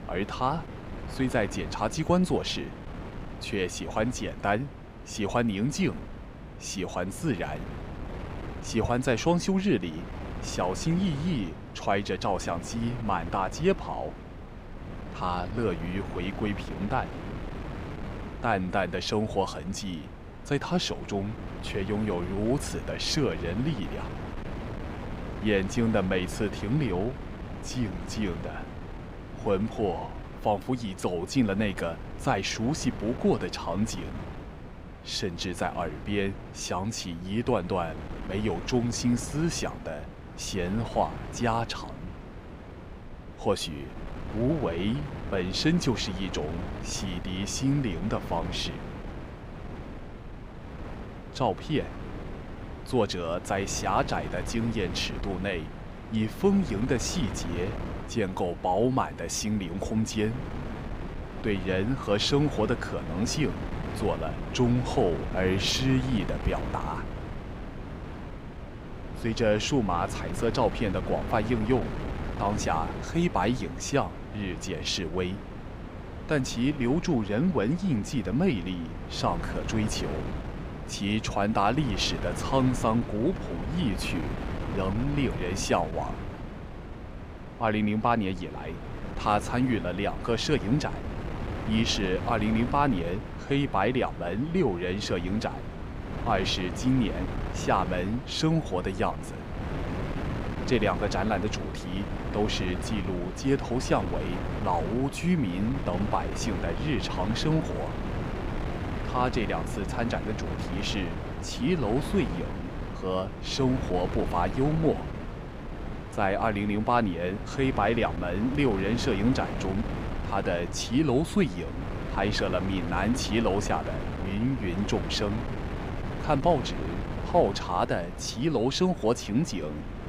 而他虽在检察机关做事，却喜欢简单，喜欢宁静，喜欢自然，喜欢在双休日里小心翼翼揣着照相机满大街跑。他乐于回归平淡，淡淡的生活痕迹在他手中却拥有如此的摄人力量。眼睛的每次停留，静静的。魂魄仿佛已走进了那个再熟悉不过的场景，甚至在耳边响起一段段没有中心思想的闲话家常。或许，无为本身就是一种洗涤心灵的方式。照片，作者在狭窄的经验尺度内，以丰盈的细节。建构饱满的心灵空间，对人和生活的可能性做了忠厚而诗意的表达。随着数码彩色照片的广泛应用，当下黑白影像日渐式微，但其留住人文印记的魅力尚可追求，其传达历史的沧桑古朴意趣仍令人向往。二零零八年以来，他参与了两个摄影展，一是二零零八年黑白两门六人摄影展，二是今年厦门生活的样子。这两个展览的主题都是记录街头巷尾、老屋居民等百姓的日常生活。他这两次参展的主题是“骑楼碎影”和“生活不乏幽默”。在二零零八年黑白两门六人摄影展中，他的《骑楼碎影》拍摄了闽南骑楼下的芸芸众生，看报纸、泡茶的骑楼生活情景